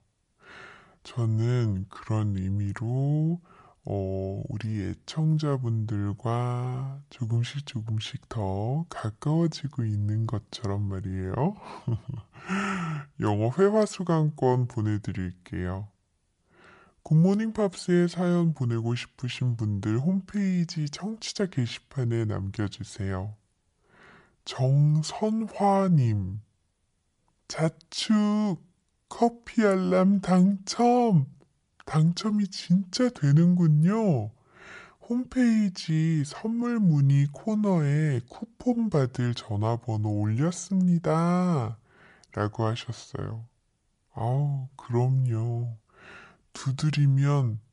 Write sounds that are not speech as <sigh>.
저는 그런 의미로, 어, 우리 애청자분들과 조금씩 조금씩 더 가까워지고 있는 것처럼 말이에요. <laughs> 영어 회화수강권 보내드릴게요. 굿모닝팝스의 사연 보내고 싶으신 분들 홈페이지 청취자 게시판에 남겨주세요. 정선화님, 자축! 커피 알람 당첨! 당첨이 진짜 되는군요. 홈페이지 선물 문의 코너에 쿠폰 받을 전화번호 올렸습니다. 라고 하셨어요. 아우, 그럼요. 두드리면